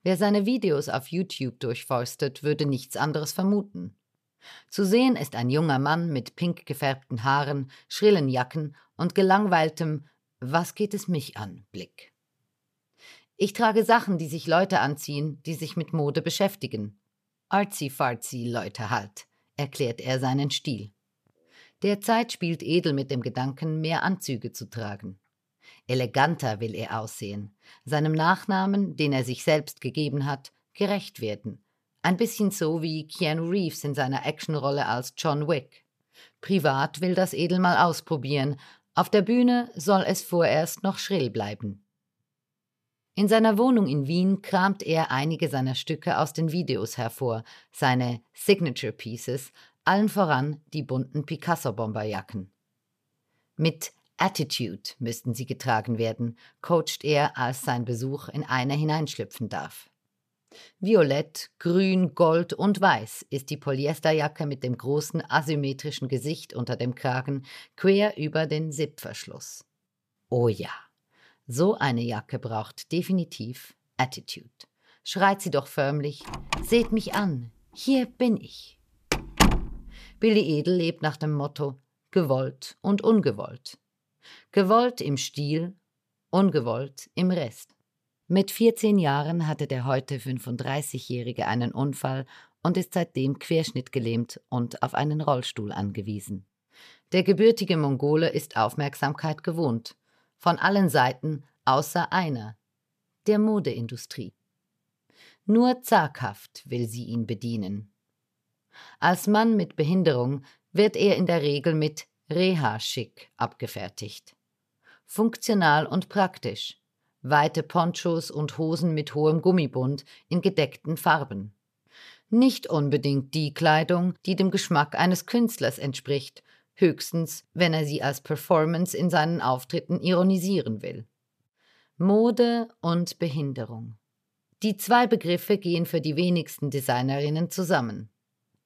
Wer seine Videos auf YouTube durchforstet, würde nichts anderes vermuten. Zu sehen ist ein junger Mann mit pink gefärbten Haaren, schrillen Jacken und gelangweiltem Was geht es mich an? Blick. Ich trage Sachen, die sich Leute anziehen, die sich mit Mode beschäftigen. artsy leute halt. Erklärt er seinen Stil? Derzeit spielt Edel mit dem Gedanken, mehr Anzüge zu tragen. Eleganter will er aussehen, seinem Nachnamen, den er sich selbst gegeben hat, gerecht werden. Ein bisschen so wie Keanu Reeves in seiner Actionrolle als John Wick. Privat will das Edel mal ausprobieren, auf der Bühne soll es vorerst noch schrill bleiben. In seiner Wohnung in Wien kramt er einige seiner Stücke aus den Videos hervor, seine Signature Pieces, allen voran die bunten Picasso-Bomberjacken. Mit Attitude müssten sie getragen werden, coacht er, als sein Besuch in eine hineinschlüpfen darf. Violett, grün, gold und weiß ist die Polyesterjacke mit dem großen asymmetrischen Gesicht unter dem Kragen quer über den Sipferschluss. Oh ja. So eine Jacke braucht definitiv Attitude. Schreit sie doch förmlich, seht mich an, hier bin ich. Billy Edel lebt nach dem Motto gewollt und ungewollt. Gewollt im Stil, ungewollt im Rest. Mit 14 Jahren hatte der heute 35-Jährige einen Unfall und ist seitdem querschnittgelähmt und auf einen Rollstuhl angewiesen. Der gebürtige Mongole ist Aufmerksamkeit gewohnt. Von allen Seiten, außer einer. Der Modeindustrie. Nur zaghaft will sie ihn bedienen. Als Mann mit Behinderung wird er in der Regel mit Reha-Schick abgefertigt. Funktional und praktisch. Weite Ponchos und Hosen mit hohem Gummibund in gedeckten Farben. Nicht unbedingt die Kleidung, die dem Geschmack eines Künstlers entspricht, höchstens, wenn er sie als Performance in seinen Auftritten ironisieren will. Mode und Behinderung. Die zwei Begriffe gehen für die wenigsten Designerinnen zusammen.